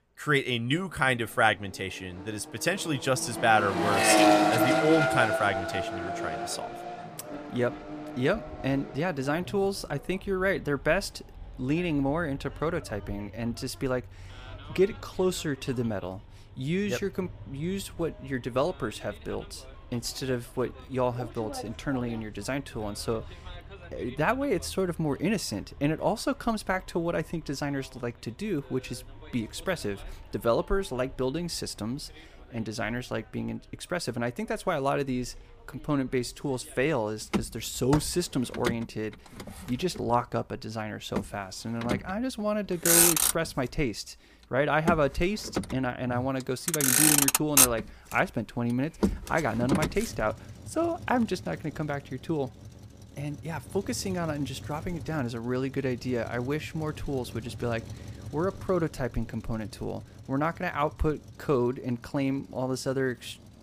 create a new kind of fragmentation that is potentially just as bad or worse as the old kind of fragmentation you were trying to solve. Yep. Yep. And yeah, design tools, I think you're right. They're best leaning more into prototyping and just be like get closer to the metal use yep. your use what your developers have built instead of what y'all have built internally in your design tool and so that way it's sort of more innocent and it also comes back to what I think designers like to do which is be expressive developers like building systems and designers like being expressive and I think that's why a lot of these component based tools fail is cuz they're so systems oriented you just lock up a designer so fast. And they're like, I just wanted to go express my taste, right? I have a taste and I, and I want to go see if I can do it in your tool. And they're like, I spent 20 minutes. I got none of my taste out. So I'm just not going to come back to your tool. And yeah, focusing on it and just dropping it down is a really good idea. I wish more tools would just be like, we're a prototyping component tool. We're not going to output code and claim all this other